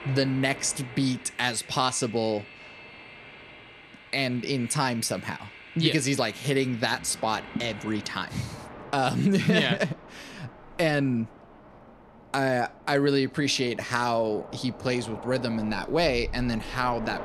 the next beat as possible and in time somehow because yeah. he's like hitting that spot every time um yeah and I I really appreciate how he plays with rhythm in that way and then how that